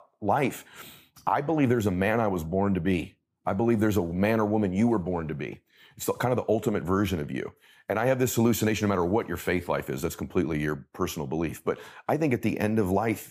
life i believe there's a man i was born to be i believe there's a man or woman you were born to be it's the, kind of the ultimate version of you and i have this hallucination no matter what your faith life is that's completely your personal belief but i think at the end of life